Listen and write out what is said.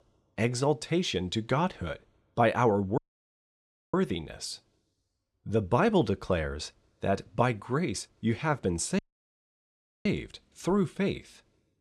exaltation to godhood by our worthiness. The Bible declares that by grace you have been saved through faith,